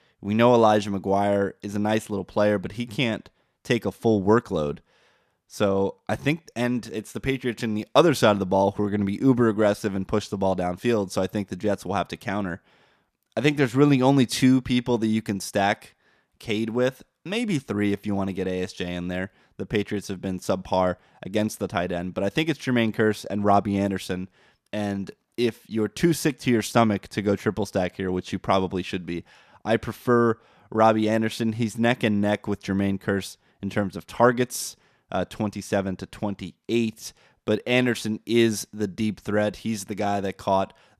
We know Elijah McGuire is a nice little player, but he can't take a full workload. So I think and it's the Patriots in the other side of the ball who are going to be uber aggressive and push the ball downfield. So I think the Jets will have to counter. I think there's really only two people that you can stack Cade with. Maybe 3 if you want to get ASJ in there. The Patriots have been subpar against the tight end, but I think it's Jermaine Curse and Robbie Anderson. And if you're too sick to your stomach to go triple stack here, which you probably should be. I prefer Robbie Anderson. He's neck and neck with Jermaine Curse in terms of targets. Uh, 27 to 28. But Anderson is the deep threat. He's the guy that caught